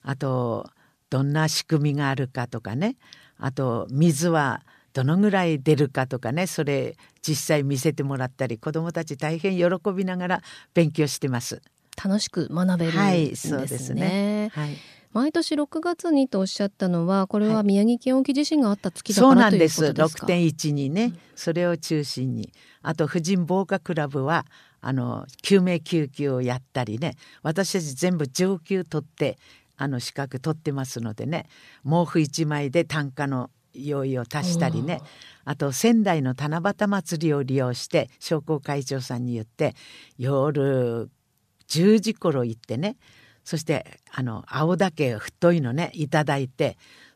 あとどんな仕組みがあるかとかねあと水はどのぐらい出るかとかねそれ実際見せてもらったり子どもたち大変喜びながら勉強してます楽しく学べるんですね,、はいそうですねはい、毎年6月にとおっしゃったのはこれは宮城県沖地震があった月だから、はい、ということですかそうなんです6.1にねそれを中心にあと婦人防火クラブはあの救命救急をやったりね私たち全部上級取ってあのの資格取ってますのでね毛布一枚で単価の用意を足したりね、うん、あと仙台の七夕祭りを利用して商工会長さんに言って夜10時頃行ってねそしてあの青岳太いのねいただいて